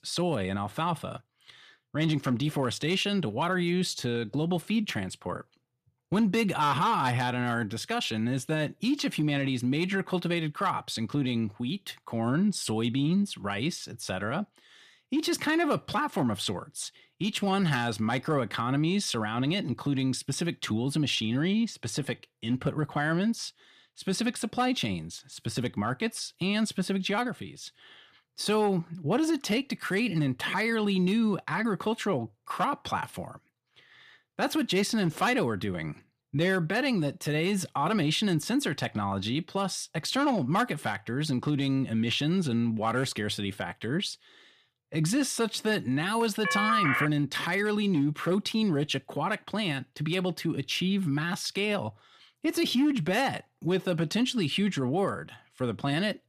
soy and alfalfa ranging from deforestation to water use to global feed transport one big aha i had in our discussion is that each of humanity's major cultivated crops including wheat corn soybeans rice etc each is kind of a platform of sorts each one has microeconomies surrounding it including specific tools and machinery specific input requirements specific supply chains specific markets and specific geographies so what does it take to create an entirely new agricultural crop platform that's what jason and fido are doing they're betting that today's automation and sensor technology plus external market factors including emissions and water scarcity factors Exists such that now is the time for an entirely new protein rich aquatic plant to be able to achieve mass scale. It's a huge bet with a potentially huge reward for the planet